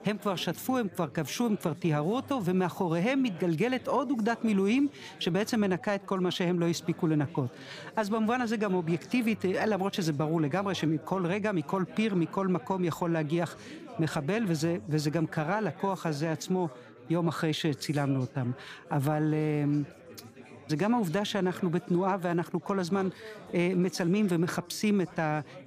הם כבר שטפו, הם כבר כבשו, הם כבר טיהרו אותו, ומאחוריהם מתגלגלת עוד אוגדת מילואים, שבעצם מנקה את כל מה שהם לא הספיקו לנקות. אז במובן הזה גם אובייקטיבית, למרות שזה ברור לגמרי, שמכל רגע, מכל פיר, מכל מקום יכול להגיח מחבל, וזה, וזה גם קרה, לכוח הזה עצמו, יום אחרי שצילמנו אותם. אבל זה גם העובדה שאנחנו בתנועה ואנחנו כל הזמן מצלמים ומחפשים